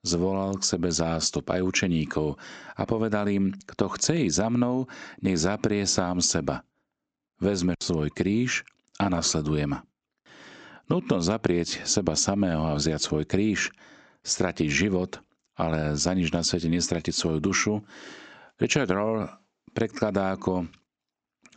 zvolal k sebe zástup aj učeníkov a povedal im, kto chce ísť za mnou, nech zaprie sám seba. Vezme svoj kríž a ma nutno zaprieť seba samého a vziať svoj kríž, stratiť život, ale za nič na svete nestratiť svoju dušu, Richard Roll predkladá ako